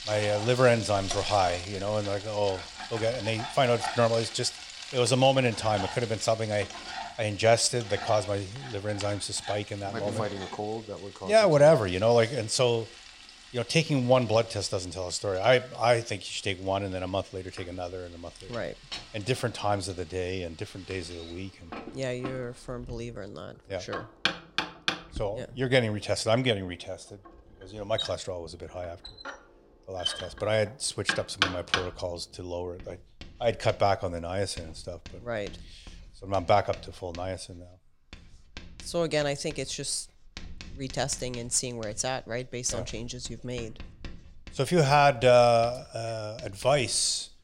my uh, liver enzymes were high, you know, and like oh go okay. get and they find out it's normal. It's just it was a moment in time. It could have been something I I ingested that caused my liver enzymes to spike in that. Might moment. Be fighting a cold that would cause. Yeah, whatever cold. you know, like and so. You know, taking one blood test doesn't tell a story. I I think you should take one, and then a month later, take another, and a month later, right? And different times of the day, and different days of the week, and yeah, you're a firm believer in that for yeah. sure. So yeah. you're getting retested. I'm getting retested because you know my cholesterol was a bit high after the last test, but I had switched up some of my protocols to lower it. I I had cut back on the niacin and stuff, but right. So I'm back up to full niacin now. So again, I think it's just. Retesting and seeing where it's at, right, based yeah. on changes you've made. So, if you had uh, uh, advice